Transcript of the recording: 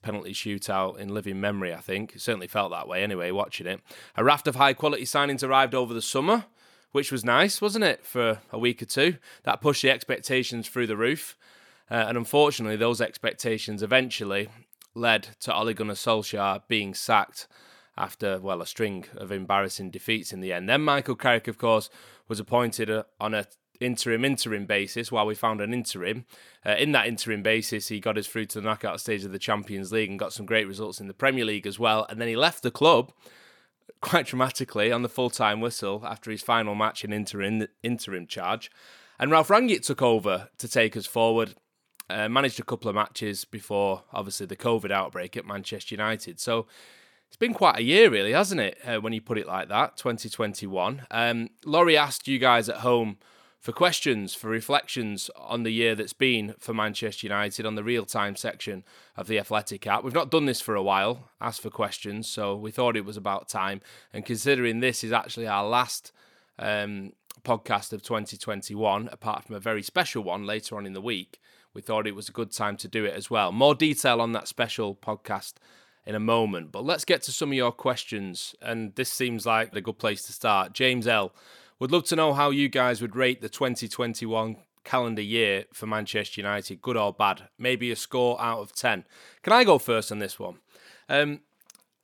penalty shootout in living memory, i think. It certainly felt that way anyway, watching it. a raft of high-quality signings arrived over the summer, which was nice, wasn't it, for a week or two? that pushed the expectations through the roof. Uh, and unfortunately, those expectations eventually led to Ole Gunnar Solskjaer being sacked after, well, a string of embarrassing defeats in the end. Then Michael Carrick, of course, was appointed a, on an interim-interim basis while we found an interim. Uh, in that interim basis, he got his through to the knockout stage of the Champions League and got some great results in the Premier League as well. And then he left the club quite dramatically on the full-time whistle after his final match in interim, interim charge. And Ralph Rangit took over to take us forward. Uh, managed a couple of matches before obviously the covid outbreak at Manchester United. So it's been quite a year really, hasn't it? Uh, when you put it like that, 2021. Um Laurie asked you guys at home for questions for reflections on the year that's been for Manchester United on the real time section of the Athletic app. We've not done this for a while, asked for questions, so we thought it was about time and considering this is actually our last um podcast of 2021 apart from a very special one later on in the week. We thought it was a good time to do it as well. More detail on that special podcast in a moment. But let's get to some of your questions. And this seems like a good place to start. James L. Would love to know how you guys would rate the 2021 calendar year for Manchester United, good or bad. Maybe a score out of 10. Can I go first on this one?